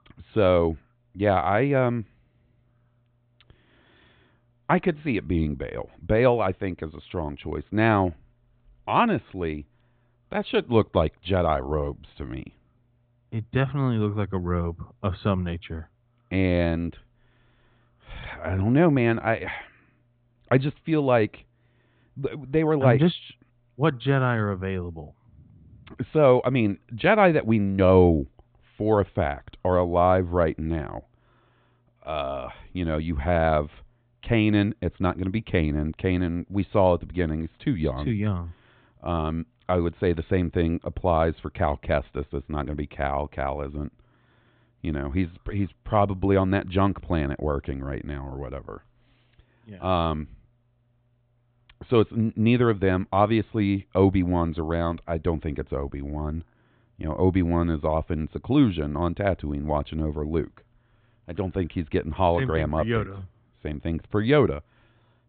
So, yeah, I, um, i could see it being Bail. Bail, i think is a strong choice now honestly that should look like jedi robes to me it definitely looked like a robe of some nature. and i don't know man i i just feel like they were I'm like just what jedi are available so i mean jedi that we know for a fact are alive right now uh you know you have. Kanan, it's not going to be Kanan. Kanan, we saw at the beginning, he's too young. It's too young. Um, I would say the same thing applies for Cal Kestis. It's not going to be Cal. Cal isn't, you know, he's he's probably on that junk planet working right now or whatever. Yeah. Um So it's n- neither of them. Obviously, Obi-Wan's around. I don't think it's Obi-Wan. You know, Obi-Wan is off in seclusion on Tatooine watching over Luke. I don't think he's getting hologram updates same thing for yoda